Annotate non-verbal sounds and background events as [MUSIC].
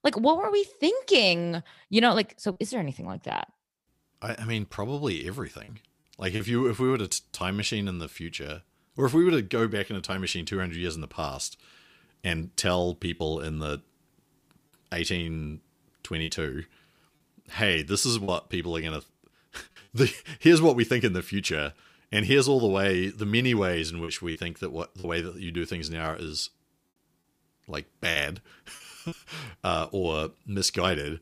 like what were we thinking you know like so is there anything like that I, I mean probably everything like if you if we were to time machine in the future or if we were to go back in a time machine 200 years in the past and tell people in the 1822 hey this is what people are gonna [LAUGHS] the here's what we think in the future and here's all the way the many ways in which we think that what the way that you do things now is like bad [LAUGHS] uh, or misguided,